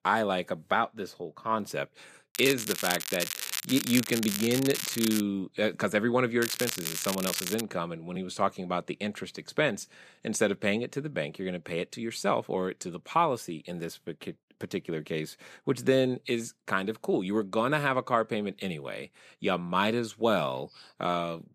I like about this whole concept is the fact that y- you can begin to because uh, every one of your expenses is someone else's income and when he was talking about the interest expense instead of paying it to the bank you're going to pay it to yourself or to the policy in this p- particular case which then is kind of cool you were going to have a car payment anyway you might as well uh,